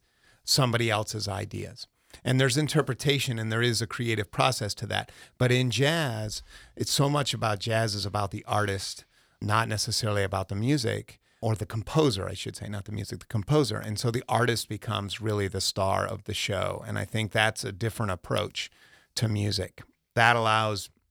somebody else's ideas. And there's interpretation and there is a creative process to that. But in jazz, it's so much about jazz is about the artist, not necessarily about the music. Or the composer, I should say, not the music, the composer. And so the artist becomes really the star of the show. And I think that's a different approach to music. That allows